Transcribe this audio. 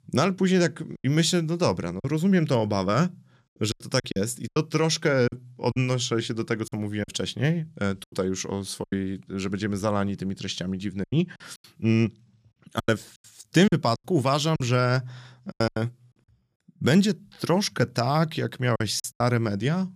No ale później tak, i myślę, no dobra, no rozumiem tę obawę, że to tak jest i to troszkę odnoszę się do tego, co mówiłem wcześniej, tutaj już o swojej, że będziemy zalani tymi treściami dziwnymi, ale w tym wypadku uważam, że będzie troszkę tak, jak miałeś stare media,